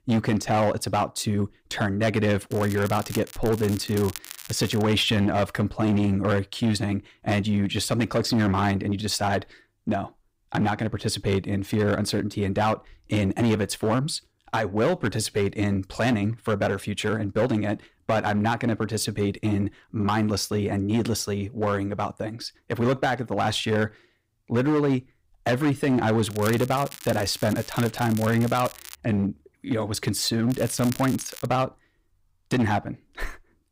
you can tell it's about to turn negative or you're about to get pulled into a situation of complaining or accusing, and you just something clicks in your mind and you decide, no, I'm not going to participate in fear, uncertainty, and doubt in any of its forms. I will participate in planning for a better future and building it, but I'm not going to participate in mindlessly and needlessly worrying about things. If we look back at the last year, literally, Everything I was worried about that I spent a ton of time worrying about and you know was consumed at some points about didn't happen.